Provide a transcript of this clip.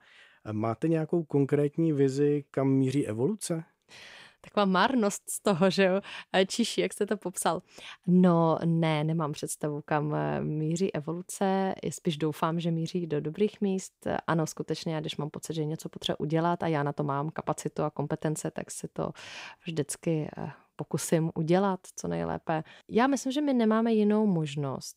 Máte nějakou konkrétní vizi, kam míří evoluce? Taková marnost z toho, že jo? jak jste to popsal? No ne, nemám představu, kam míří evoluce, spíš doufám, že míří do dobrých míst. Ano, skutečně, já když mám pocit, že něco potřeba udělat a já na to mám kapacitu a kompetence, tak si to vždycky pokusím udělat co nejlépe. Já myslím, že my nemáme jinou